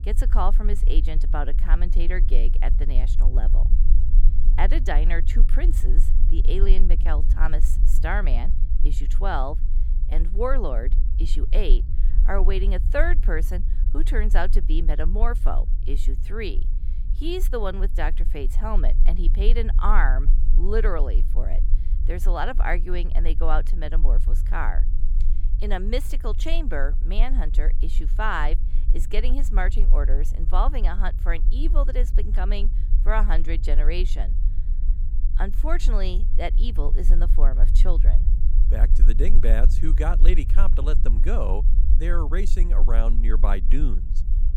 gets a call from his agent about a commentator gig at the national level at a diner two princes the alien michael thomas starman issue 12 and warlord issue 8 are awaiting a third person who turns out to be metamorpho issue 3 he's the one with doctor fate's helmet and he paid an arm Literally for it. There's a lot of arguing and they go out to Metamorpho's car. In a mystical chamber, Manhunter, issue 5, is getting his marching orders involving a hunt for an evil that has been coming for a hundred generations. Unfortunately, that evil is in the form of children. Back to the Dingbats, who got Lady Cop to let them go. They're racing around nearby dunes.